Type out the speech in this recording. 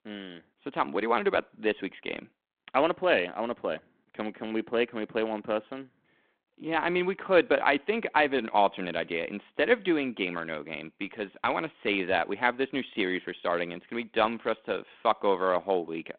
Mm. So Tom, what do you want to do about this week's game? I want to play. I want to play. Can, can we play? Can we play one person? Yeah, I mean, we could, but I think I have an alternate idea. Instead of doing Game or No Game, because I want to save that, we have this new series we're starting, and it's going to be dumb for us to fuck over a whole week.